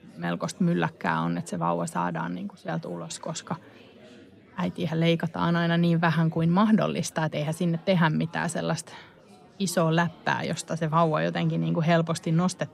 melkoista mylläkkää on, että se vauva saadaan niin sieltä ulos, koska äitihän leikataan aina niin vähän kuin mahdollista, että eihän sinne tehdä mitään sellaista iso läppää, josta se vauva jotenkin niin kuin helposti